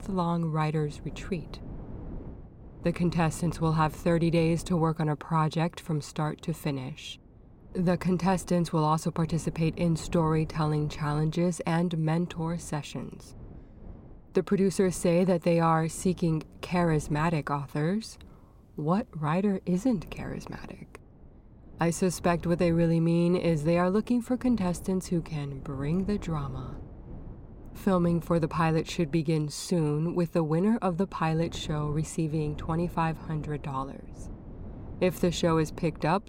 writer's retreat. The contestants will have 30 days to work on a project from start to finish. The contestants will also participate in storytelling challenges and mentor sessions. The producers say that they are seeking charismatic authors. What writer isn't charismatic? I suspect what they really mean is they are looking for contestants who can bring the drama. Filming for the pilot should begin soon, with the winner of the pilot show receiving $2,500. If the show is picked up,